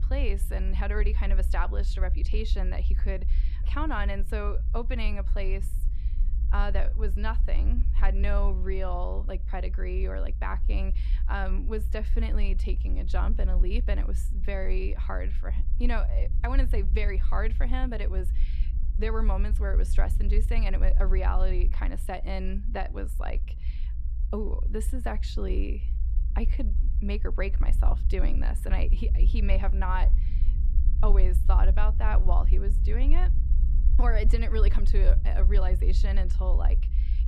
place and had already kind of established a reputation that he could count on and so opening a place uh, that was nothing had no real like pedigree or like backing um, was definitely taking a jump and a leap and it was very hard for him you know i wouldn't say very hard for him but it was there were moments where it was stress inducing and it was a reality kind of set in that was like Oh, this is actually—I could make or break myself doing this, and i he, he may have not always thought about that while he was doing it, or it didn't really come to a, a realization until like,